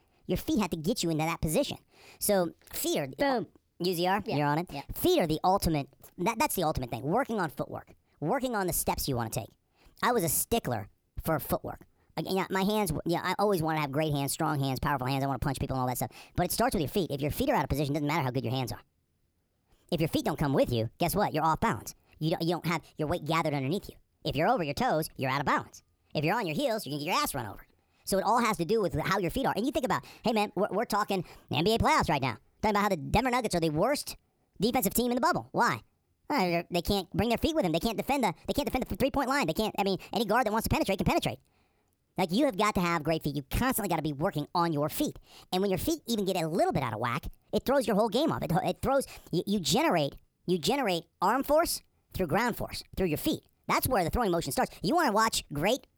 Your feet have to get you into that position. So, feet are boom. Well, UZR, yeah. you're on it. Yeah. Feet are the ultimate. That, that's the ultimate thing. Working on footwork. Working on the steps you want to take. I was a stickler for footwork yeah, you know, my hands, you know, I always wanted to have great hands, strong hands, powerful hands. I want to punch people and all that stuff. But it starts with your feet. If your feet are out of position, it doesn't matter how good your hands are. If your feet don't come with you, guess what? You're off balance. You don't you don't have your weight gathered underneath you. If you're over your toes, you're out of balance. If you're on your heels, you're going to get your ass run over. So it all has to do with how your feet are. And you think about, "Hey man, we're, we're talking NBA playoffs right now. I'm talking about how the Denver Nuggets are the worst defensive team in the bubble. Why? Well, they can't bring their feet with them. They can't defend the. They can't defend the three point line. They can't. I mean, any guard that wants to penetrate can penetrate. Like you have got to have great feet. You constantly got to be working on your feet. And when your feet even get a little bit out of whack, it throws your whole game off. It it throws. You you generate. You generate. Arm force through ground force through your feet. That's where the throwing motion starts. You want to watch great.